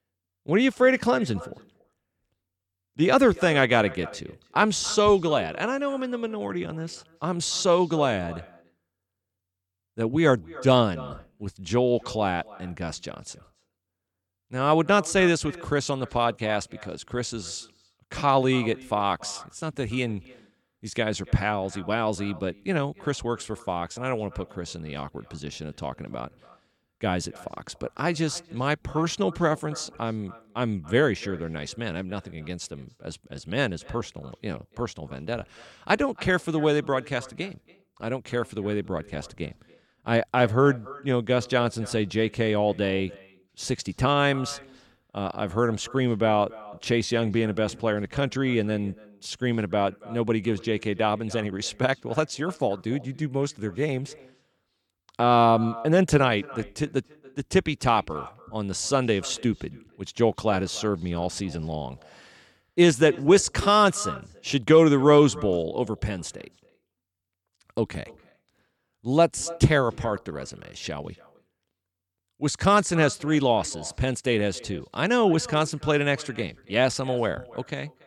What are you afraid of Clemson for? The other thing I got to get to, I'm so glad, and I know I'm in the minority on this, I'm so glad that we are done with Joel Klatt and Gus Johnson. Now, I would not say this with Chris on the podcast because Chris is a colleague at Fox. It's not that he and these guys are palsy wowsy, but you know, Chris works for Fox, and I don't want to put Chris in the awkward position of talking about guys at Fox. But I just my personal preference, I'm I'm very sure they're nice men. I have nothing against them as as men as personal, you know, personal vendetta. I don't care for the way they broadcast a the game. I don't care for the way they broadcast a the game. I, I've heard, you know, Gus Johnson say JK all day. Sixty times, uh, I've heard him scream about Chase Young being the best player in the country, and then screaming about nobody gives J.K. Dobbins any respect. Well, that's your fault, dude. You do most of their games. Um, and then tonight, the t- the the tippy topper on the Sunday of stupid, which Joel Clatt has served me all season long, is that Wisconsin should go to the Rose Bowl over Penn State. Okay, let's tear apart the resumes, shall we? Wisconsin has three losses. Penn State has two. I know Wisconsin played an extra game. Yes, I'm aware. Okay.